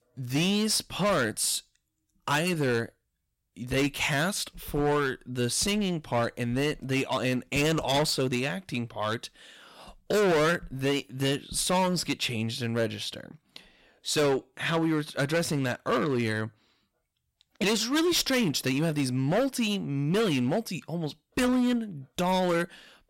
these parts either they cast for the singing part and then they and and also the acting part or the the songs get changed and register so, how we were addressing that earlier, it is really strange that you have these multi million, multi almost billion dollar